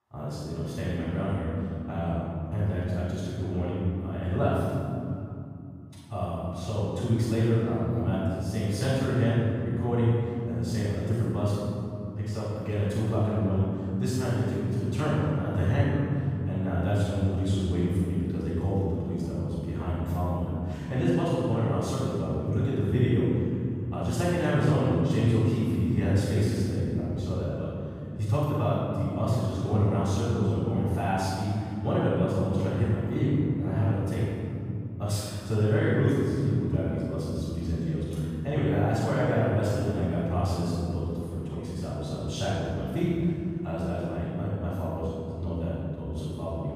uh, you know, standing my ground here. Um, and I, I just took the warning uh, and left um so two weeks later i'm at the same center again recording and the same a different bus picks up again at two o'clock in the morning this time they took him to the terminal not the hangar and uh, that's when the police was waiting for me because they called in the police that i was behind them following them and this bus was going around circles by the way if you look at the video uh, just like in arizona with james o'keefe he, he had a spaces today i don't know if you saw that but he talked about the buses just going around circles and going fast speed one of the buses almost tried to hit my vehicle and i have it on tape so they're very ruthless these people driving these buses, these ngos. anyway, i swear i got arrested and i got processed and booked for 26 hours. i was shackled in my feet, as, as my, my, my followers know that, those who follow me.